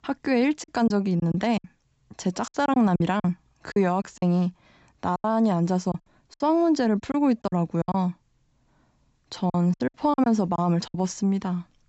학교에 일찍 간 적이 있는데, 제 짝사랑남이랑 그 여학생이 나란히 앉아서 수학문제를 풀고 있더라고요. 전 슬퍼하면서 마음을 접었습니다.